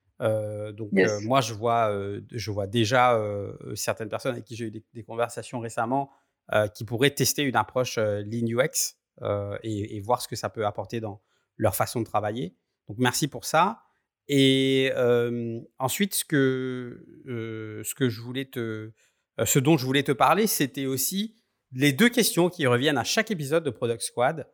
donc, yes. euh, moi, je vois, euh, je vois déjà euh, certaines personnes avec qui j'ai eu des, des conversations récemment euh, qui pourraient tester une approche euh, Linux. Euh, et, et voir ce que ça peut apporter dans leur façon de travailler. Donc, merci pour ça. Et euh, ensuite, ce, que, euh, ce, que je voulais te, ce dont je voulais te parler, c'était aussi les deux questions qui reviennent à chaque épisode de Product Squad euh,